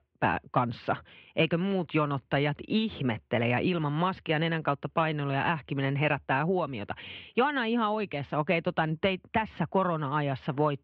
kanssa. Eikö muut jonottajat ihmettele ja ilman maskia nenän kautta painelu ja ähkiminen herättää huomiota. Joana ihan oikeassa, okei tota nyt ei tässä korona-ajassa voi